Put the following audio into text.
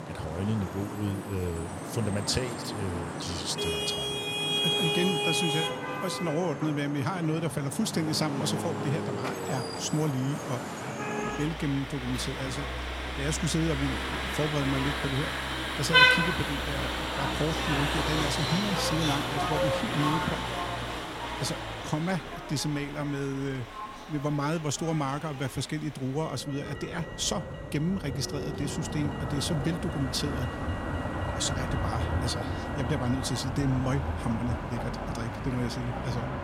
at højne niveauet øh, fundamentalt øh, de sidste 30 år. Og, og, og igen, der synes jeg, også den at vi har noget, der falder fuldstændig sammen, og så får vi det her, der bare er snorlige og dokumenteret, Altså, da jeg skulle sidde og forberede mig lidt på det her, der sad jeg og kiggede på den der rapport, de udgiver. Den er så altså 100 sider lang, altså hvor vi er helt nede på altså komma decimaler med, med hvor meget, hvor store marker, og hvad forskellige druer osv., at det er så gennemregistreret, det system, og det er så veldokumenteret, og så er det bare, altså, jeg bliver bare nødt til at sige, det er møghamrende lækkert at drikke, det må ja. jeg sige. Altså.